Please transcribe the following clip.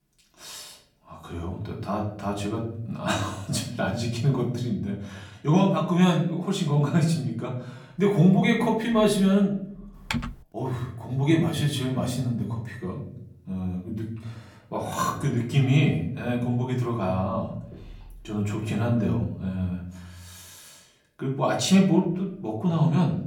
아, 그래요? 다, 다 제가 잘안 지키는 것들인데. 요거만 바꾸면 훨씬 건강해집니까? 근데 공복에 커피 마시면 어휴, 공복에 마셔야 제일 맛있는데 커피가. 네, 그, 느, 와, 그 느낌이 네, 공복에 들어가야 저는 좋긴 한데요. 네. 그리고 뭐 아침에 뭘또 먹고 나오면